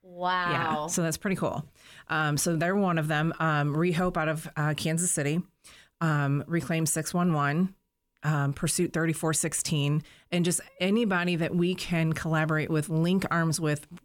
Wow. Yeah. So that's pretty cool. Um, so they're one of them. Um, Rehope out of uh, Kansas City. Um, Reclaim 611. Um, Pursuit 3416. And just anybody that we can collaborate with, link arms with,